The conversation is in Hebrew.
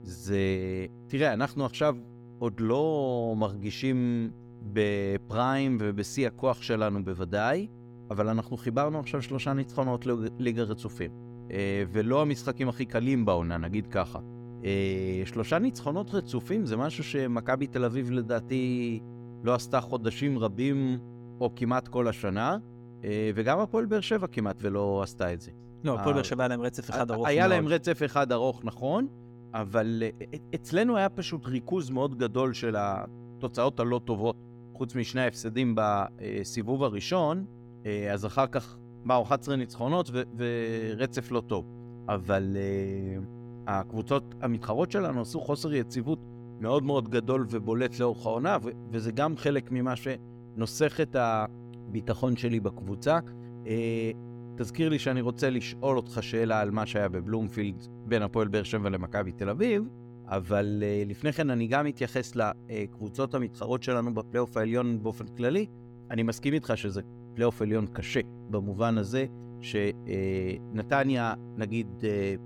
זה, תראה, אנחנו עכשיו עוד לא מרגישים בפריים ובשיא הכוח שלנו בוודאי, אבל אנחנו חיברנו עכשיו שלושה ניצחונות ל- ליגה רצופים, uh, ולא המשחקים הכי קלים בעונה, נגיד ככה. Uh, שלושה ניצחונות רצופים זה משהו שמכבי תל אביב לדעתי לא עשתה חודשים רבים, או כמעט כל השנה, uh, וגם הפועל באר שבע כמעט ולא עשתה את זה. לא, כל בר שווה היה להם רצף אחד ארוך מאוד. היה להם רצף אחד ארוך, נכון, אבל אצלנו uh, ا- היה פשוט ריכוז מאוד גדול של התוצאות הלא טובות, חוץ משני ההפסדים בסיבוב הראשון, uh, אז אחר כך באו 11 ניצחונות ו- ורצף לא טוב. אבל uh, הקבוצות המתחרות שלנו עשו חוסר יציבות מאוד מאוד גדול ובולט לאורך העונה, ו- וזה גם חלק ממה שנוסך את הביטחון שלי בקבוצה. Uh, תזכיר לי שאני רוצה לשאול אותך שאלה על מה שהיה בבלומפילד בין הפועל באר שבע למכבי תל אביב, אבל לפני כן אני גם אתייחס לקבוצות המתחרות שלנו בפלייאוף העליון באופן כללי. אני מסכים איתך שזה פלייאוף עליון קשה, במובן הזה שנתניה, נגיד,